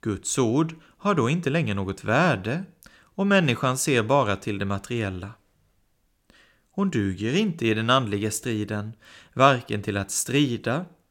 Guds ord har då inte längre något värde och människan ser bara till det materiella. Hon duger inte i den andliga striden, varken till att strida